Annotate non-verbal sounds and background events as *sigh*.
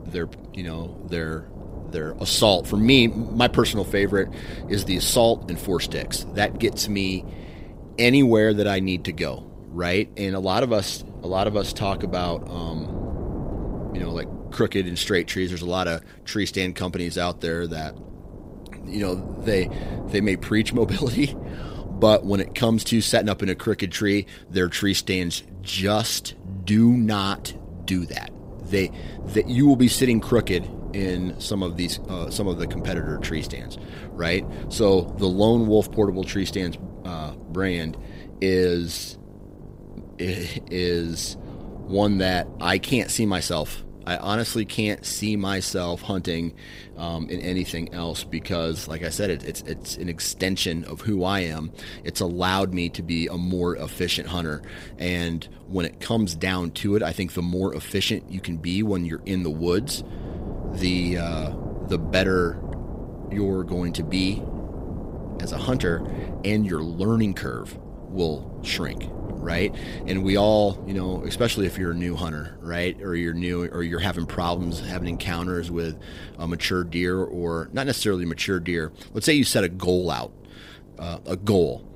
their, you know, their their assault. For me, my personal favorite is the assault and four sticks. That gets me anywhere that I need to go, right? And a lot of us, a lot of us talk about, um, you know, like crooked and straight trees. There's a lot of tree stand companies out there that, you know they they may preach mobility. *laughs* But when it comes to setting up in a crooked tree, their tree stands just do not do that. They, they you will be sitting crooked in some of these uh, some of the competitor tree stands, right? So the Lone Wolf portable tree stands uh, brand is is one that I can't see myself. I honestly can't see myself hunting um, in anything else because, like I said, it, it's it's an extension of who I am. It's allowed me to be a more efficient hunter, and when it comes down to it, I think the more efficient you can be when you're in the woods, the uh, the better you're going to be as a hunter, and your learning curve will shrink. Right. And we all, you know, especially if you're a new hunter, right, or you're new or you're having problems having encounters with a mature deer or not necessarily mature deer. Let's say you set a goal out, uh, a goal,